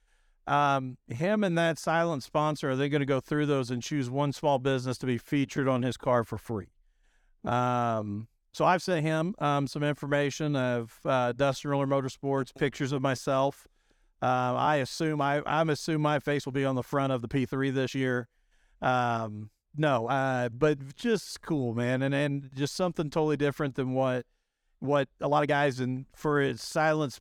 him and that silent sponsor are they going to go through those and choose one small business to be featured on his car for free? Um, so I've sent him um some information of uh Dustin Roller Motorsports, pictures of myself. Um, uh, I assume I'm I assume my face will be on the front of the P three this year. Um no, uh, but just cool, man, and and just something totally different than what what a lot of guys and for his silent